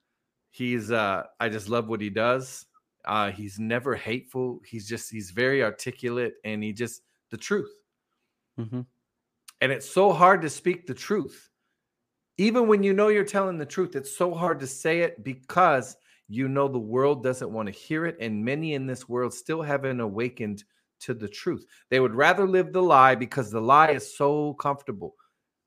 he's uh i just love what he does uh he's never hateful he's just he's very articulate and he just the truth mm-hmm. and it's so hard to speak the truth even when you know you're telling the truth it's so hard to say it because you know the world doesn't want to hear it and many in this world still haven't awakened to the truth they would rather live the lie because the lie is so comfortable